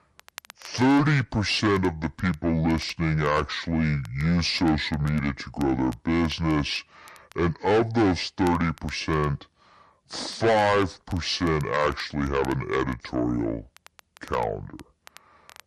30% of the people listening actually use social media to grow their business. And of those 30%, 5% actually have an editorial calendar.